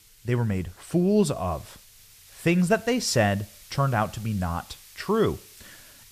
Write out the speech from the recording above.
they were made fools of. Things that they said turned out to be not true.